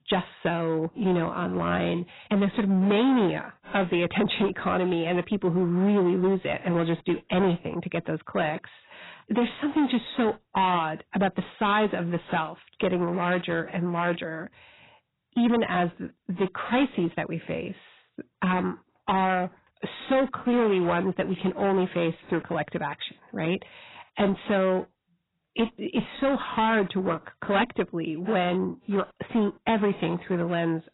just so, you know, online and the sort of mania of the attention economy and the people who really lose it and will just do anything to get those clicks. There's something just so odd about the size of the self getting larger and larger. Even as the crises that we face um, are so clearly ones that we can only face through collective action, right? And so it, it's so hard to work collectively when you're seeing everything through the lens